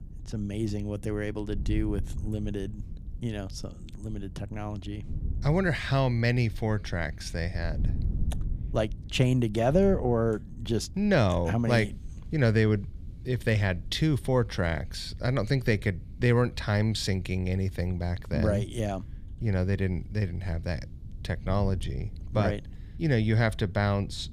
It's amazing what they were able to do with limited. You know, so limited technology. I wonder how many four tracks they had, like chained together, or just no. How many? Like, you know, they would if they had two four tracks. I don't think they could. They weren't time syncing anything back then, right? Yeah. You know, they didn't. They didn't have that technology, but you know, you have to bounce